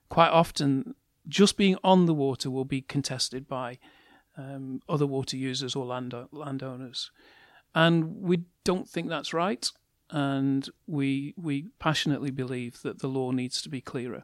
Quite often, just being on the water will be contested by um, other water users or land o- landowners, and we don't think that's right. And we we passionately believe that the law needs to be clearer.